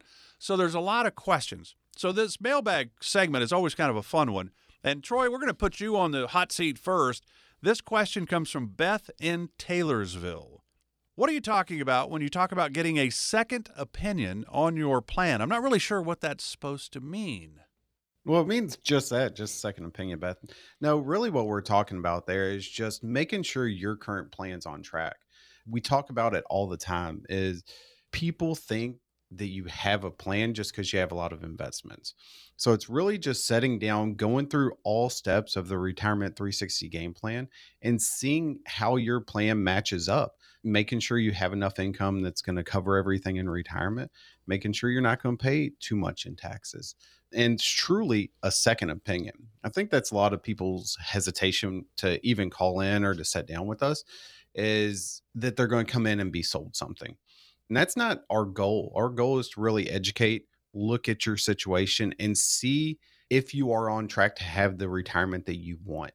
So there's a lot of questions. So this mailbag segment is always kind of a fun one. And Troy, we're going to put you on the hot seat first. This question comes from Beth in Taylorsville what are you talking about when you talk about getting a second opinion on your plan i'm not really sure what that's supposed to mean well it means just that just second opinion beth no really what we're talking about there is just making sure your current plans on track we talk about it all the time is people think that you have a plan just because you have a lot of investments. So it's really just setting down, going through all steps of the Retirement 360 game plan and seeing how your plan matches up, making sure you have enough income that's going to cover everything in retirement, making sure you're not going to pay too much in taxes. And truly, a second opinion. I think that's a lot of people's hesitation to even call in or to sit down with us is that they're going to come in and be sold something and that's not our goal our goal is to really educate look at your situation and see if you are on track to have the retirement that you want